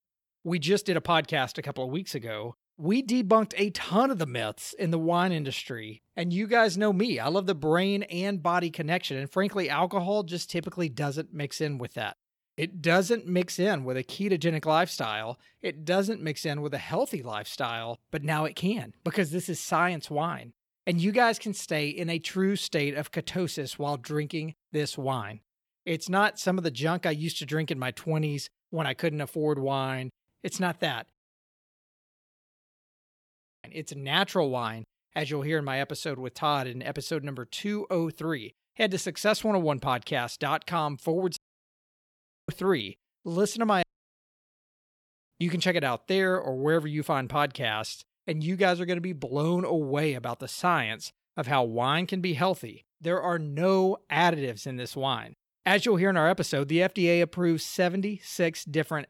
We just did a podcast a couple of weeks ago. We debunked a ton of the myths in the wine industry. And you guys know me. I love the brain and body connection. And frankly, alcohol just typically doesn't mix in with that. It doesn't mix in with a ketogenic lifestyle. It doesn't mix in with a healthy lifestyle, but now it can because this is science wine. And you guys can stay in a true state of ketosis while drinking this wine. It's not some of the junk I used to drink in my 20s when I couldn't afford wine. It's not that. wine. It's natural wine, as you'll hear in my episode with Todd in episode number 203. Head to success101podcast.com forward 203. Listen to my You can check it out there or wherever you find podcasts, and you guys are going to be blown away about the science of how wine can be healthy. There are no additives in this wine. As you'll hear in our episode, the FDA approves 76 different